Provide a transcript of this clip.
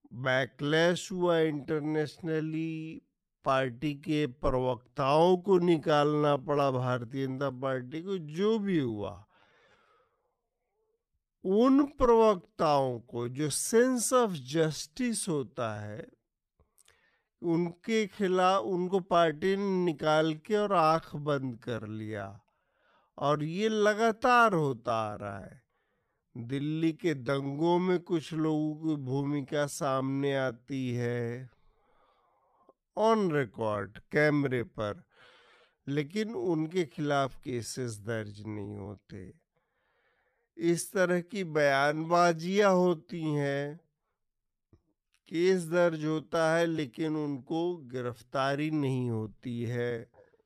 backlash हुआ internationally party के प्रवक्ताओं को निकालना पड़ा भारतीय जनता पार्टी को जो भी हुआ उन प्रवक्ताओं को जो सेंस ऑफ जस्टिस होता है उनके खिलाफ उनको पार्टी ने निकाल के और आंख बंद कर लिया और ये लगातार होता आ रहा है दिल्ली के दंगों में कुछ लोगों की भूमिका सामने आती है ऑन रिकॉर्ड कैमरे पर लेकिन उनके खिलाफ़ केसेस दर्ज नहीं होते इस तरह की बयानबाजियाँ होती हैं केस दर्ज होता है लेकिन उनको गिरफ्तारी नहीं होती है